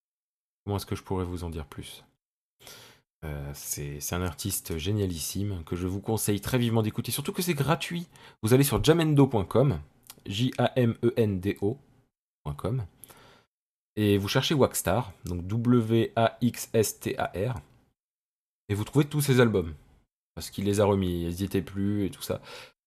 Comment est-ce que je pourrais vous en dire plus euh, c'est, c'est un artiste génialissime que je vous conseille très vivement d'écouter. Surtout que c'est gratuit. Vous allez sur Jamendo.com, j m e n d et vous cherchez Waxstar, donc W-A-X-S-T-A-R, et vous trouvez tous ses albums parce qu'il les a remis, ils n'y étaient plus et tout ça.